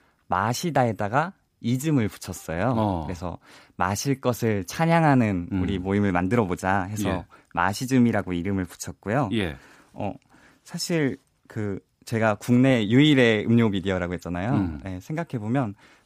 마시다에다가 이즘을 붙였어요. 어. 그래서 마실 것을 찬양하는 우리 음. 모임을 만들어 보자 해서 마시즘이라고 이름을 붙였고요. 예, 어 사실 그 제가 국내 유일의 음료 미디어라고 했잖아요. 음. 생각해 보면